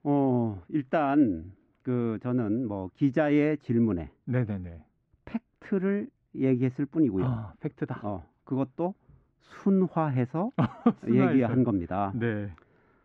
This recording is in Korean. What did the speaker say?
어, 일단 그 저는 뭐 기자의 질문에. 네네네. 팩트를 얘기했을 뿐이고요. 아, 팩트다. 어, 그것도 순화해서 얘기한 겁니다 네.